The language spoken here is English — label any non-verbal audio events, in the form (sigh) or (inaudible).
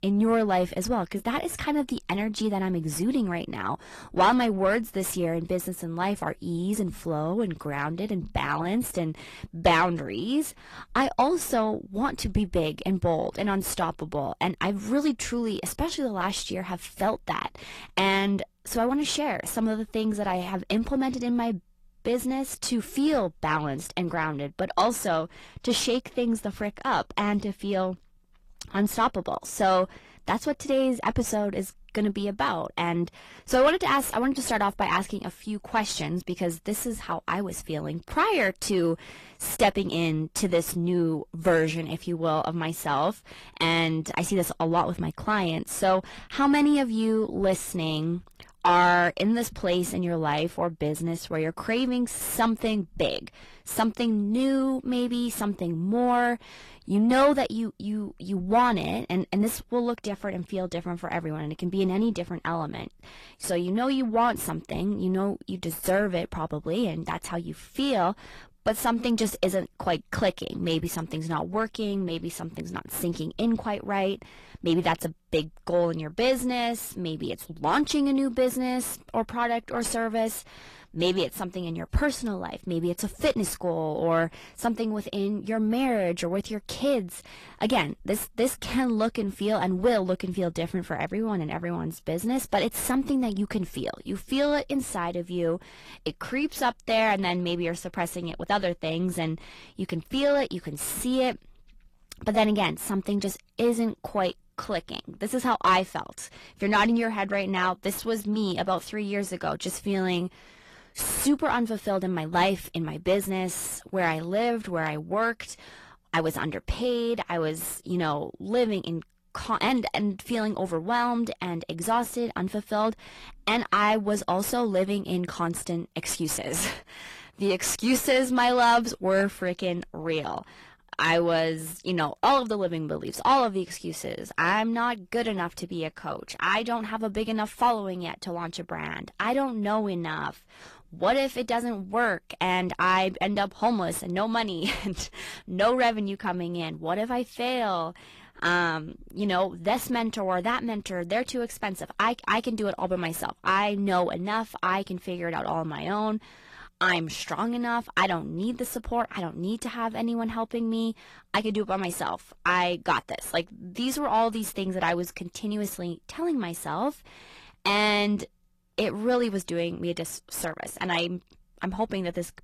in your life as well, because that is kind of the energy that I'm exuding right now. While my words this year in business and life are ease and flow and grounded and balanced and boundaries, I also want to be big and bold and unstoppable. And I've really truly, especially the last year, have felt that. And so I want to share some of the things that I have implemented in my business to feel balanced and grounded, but also to shake things the frick up and to feel Unstoppable. So that's what today's episode is going to be about. And so I wanted to ask, I wanted to start off by asking a few questions because this is how I was feeling prior to stepping into this new version, if you will, of myself. And I see this a lot with my clients. So, how many of you listening are in this place in your life or business where you're craving something big, something new, maybe something more? You know that you you you want it and, and this will look different and feel different for everyone and it can be in any different element. So you know you want something, you know you deserve it probably, and that's how you feel, but something just isn't quite clicking. Maybe something's not working, maybe something's not sinking in quite right, maybe that's a big goal in your business, maybe it's launching a new business or product or service. Maybe it's something in your personal life. Maybe it's a fitness goal or something within your marriage or with your kids. Again, this this can look and feel and will look and feel different for everyone and everyone's business, but it's something that you can feel. You feel it inside of you. It creeps up there, and then maybe you're suppressing it with other things and you can feel it, you can see it. But then again, something just isn't quite clicking. This is how I felt. If you're nodding your head right now, this was me about three years ago, just feeling super unfulfilled in my life in my business where i lived where i worked i was underpaid i was you know living in con- and and feeling overwhelmed and exhausted unfulfilled and i was also living in constant excuses (laughs) the excuses my loves were freaking real i was you know all of the living beliefs all of the excuses i'm not good enough to be a coach i don't have a big enough following yet to launch a brand i don't know enough what if it doesn't work and I end up homeless and no money and no revenue coming in? What if I fail? Um, you know, this mentor or that mentor, they're too expensive. I I can do it all by myself. I know enough. I can figure it out all on my own. I'm strong enough. I don't need the support. I don't need to have anyone helping me. I can do it by myself. I got this. Like these were all these things that I was continuously telling myself and it really was doing me a disservice and i i'm hoping that this